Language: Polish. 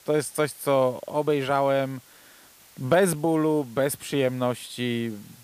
to jest coś, co obejrzałem. Bez bólu, bez przyjemności,